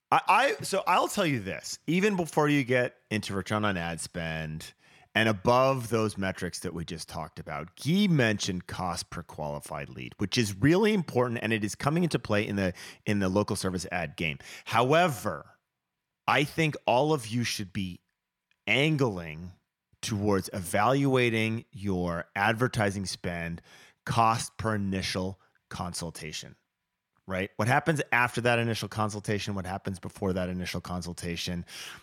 I, I so I'll tell you this: even before you get into return on ad spend and above those metrics that we just talked about, Ghee mentioned cost per qualified lead, which is really important and it is coming into play in the in the local service ad game. However, I think all of you should be angling towards evaluating your advertising spend cost per initial consultation right what happens after that initial consultation what happens before that initial consultation